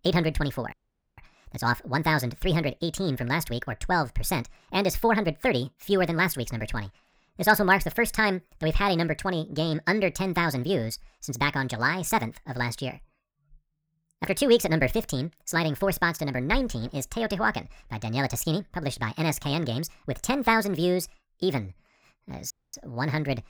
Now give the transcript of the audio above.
That's off 1,318 from last week, or 12% and is 430 fewer than last week's number 20 this also marks the first time that we've had a number 20 game under 10,000 views since back on july 7th of last year after 2 weeks at number 15 sliding 4 spots to number 19 is teotihuacan by daniela toschini published by nskn games with 10,000 views even as 100